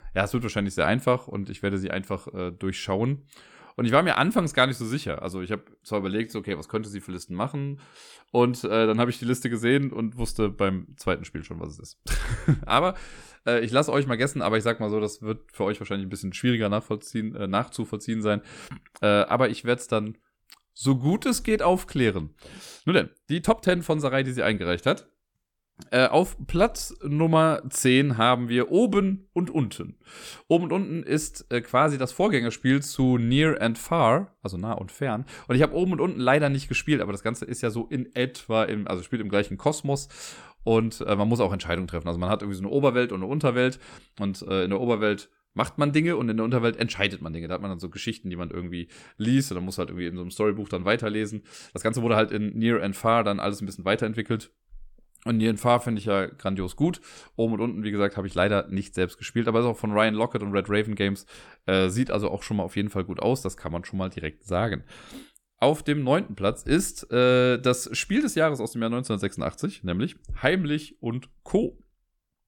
ja, es wird wahrscheinlich sehr einfach und ich werde sie einfach äh, durchschauen. Und ich war mir anfangs gar nicht so sicher. Also, ich habe zwar überlegt, so, okay, was könnte sie für Listen machen? Und äh, dann habe ich die Liste gesehen und wusste beim zweiten Spiel schon, was es ist. aber äh, ich lasse euch mal gessen, aber ich sag mal so, das wird für euch wahrscheinlich ein bisschen schwieriger nachvollziehen, äh, nachzuvollziehen sein. Äh, aber ich werde es dann so gut es geht aufklären. Nun denn, die Top 10 von Sarai, die sie eingereicht hat. Äh, auf Platz Nummer 10 haben wir oben und unten. Oben und unten ist äh, quasi das Vorgängerspiel zu Near and Far, also Nah und Fern. Und ich habe oben und unten leider nicht gespielt, aber das Ganze ist ja so in etwa, im, also spielt im gleichen Kosmos. Und äh, man muss auch Entscheidungen treffen. Also man hat irgendwie so eine Oberwelt und eine Unterwelt. Und äh, in der Oberwelt macht man Dinge und in der Unterwelt entscheidet man Dinge. Da hat man dann so Geschichten, die man irgendwie liest und dann muss halt irgendwie in so einem Storybuch dann weiterlesen. Das Ganze wurde halt in Near and Far dann alles ein bisschen weiterentwickelt. Und die Far finde ich ja grandios gut. Oben und unten, wie gesagt, habe ich leider nicht selbst gespielt, aber also auch von Ryan Lockett und Red Raven Games äh, sieht also auch schon mal auf jeden Fall gut aus. Das kann man schon mal direkt sagen. Auf dem neunten Platz ist äh, das Spiel des Jahres aus dem Jahr 1986, nämlich Heimlich und Co.